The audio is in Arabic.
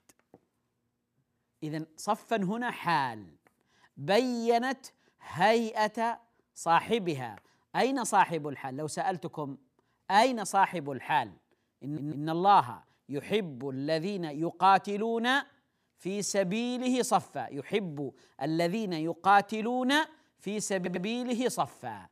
إذن صفا هنا حال بينت هيئة صاحبها أين صاحب الحال لو سألتكم أين صاحب الحال إن الله يحب الذين يقاتلون في سبيله صفا يحب الذين يقاتلون في سبيله صفا